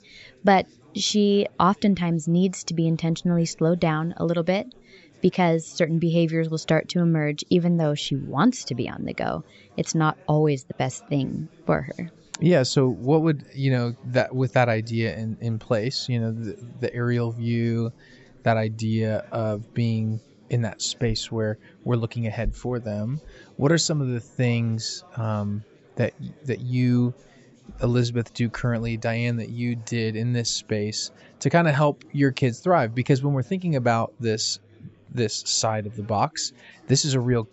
but she oftentimes needs to be intentionally slowed down a little bit. Because certain behaviors will start to emerge, even though she wants to be on the go, it's not always the best thing for her. Yeah. So, what would you know that with that idea in, in place? You know, the, the aerial view, that idea of being in that space where we're looking ahead for them. What are some of the things um, that that you, Elizabeth, do currently, Diane, that you did in this space to kind of help your kids thrive? Because when we're thinking about this this side of the box this is a real